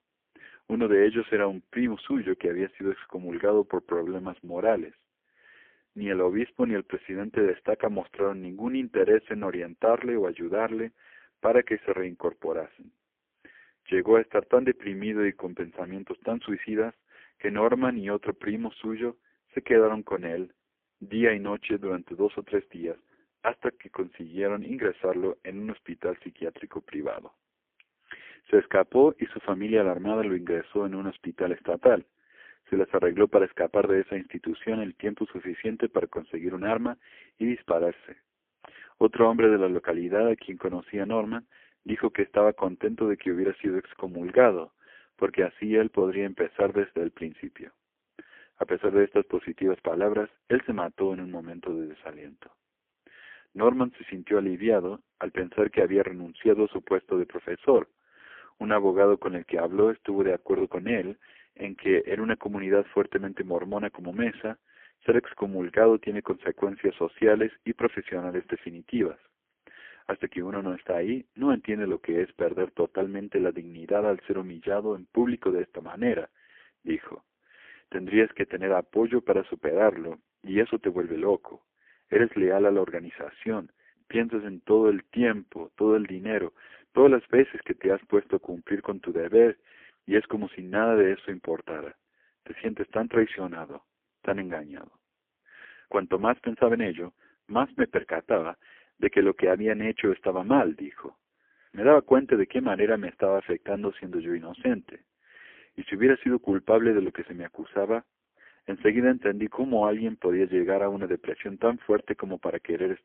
Uno de ellos era un primo suyo que había sido excomulgado por problemas morales. Ni el obispo ni el presidente de estaca mostraron ningún interés en orientarle o ayudarle para que se reincorporasen. Llegó a estar tan deprimido y con pensamientos tan suicidas que Norman y otro primo suyo se quedaron con él día y noche durante dos o tres días hasta que consiguieron ingresarlo en un hospital psiquiátrico privado. Se escapó y su familia alarmada lo ingresó en un hospital estatal. Se las arregló para escapar de esa institución el tiempo suficiente para conseguir un arma y dispararse. Otro hombre de la localidad a quien conocía Norman dijo que estaba contento de que hubiera sido excomulgado porque así él podría empezar desde el principio. A pesar de estas positivas palabras, él se mató en un momento de desaliento. Norman se sintió aliviado al pensar que había renunciado a su puesto de profesor. Un abogado con el que habló estuvo de acuerdo con él en que en una comunidad fuertemente mormona como Mesa, ser excomulgado tiene consecuencias sociales y profesionales definitivas. Hasta que uno no está ahí, no entiende lo que es perder totalmente la dignidad al ser humillado en público de esta manera, dijo. Tendrías que tener apoyo para superarlo, y eso te vuelve loco. Eres leal a la organización, piensas en todo el tiempo, todo el dinero, todas las veces que te has puesto a cumplir con tu deber, y es como si nada de eso importara. Te sientes tan traicionado, tan engañado. Cuanto más pensaba en ello, más me percataba de que lo que habían hecho estaba mal, dijo. Me daba cuenta de qué manera me estaba afectando siendo yo inocente, y si hubiera sido culpable de lo que se me acusaba, Enseguida entendí cómo alguien podía llegar a una depresión tan fuerte como para querer